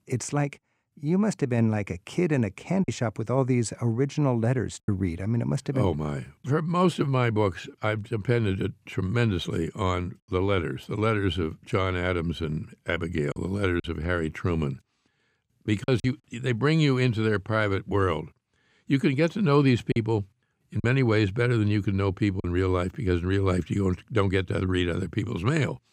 it's like you must have been like a kid in a candy shop with all these original letters to read. I mean, it must have been. Oh, my. For most of my books, I've depended tremendously on the letters, the letters of John Adams and Abigail, the letters of Harry Truman, because you, they bring you into their private world. You can get to know these people in many ways better than you can know people in real life, because in real life, you don't get to read other people's mail.